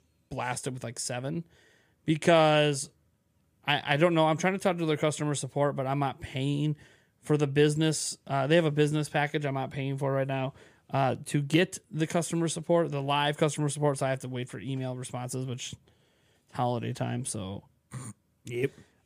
blasted with like seven because I, I don't know. I'm trying to talk to their customer support, but I'm not paying for the business. Uh, they have a business package I'm not paying for right now uh to get the customer support the live customer support so i have to wait for email responses which is holiday time so yep